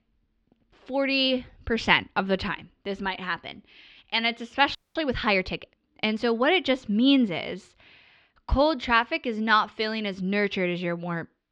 40% of the time this might happen. And it's especially with higher tickets. And so what it just means is cold traffic is not feeling as nurtured as your warm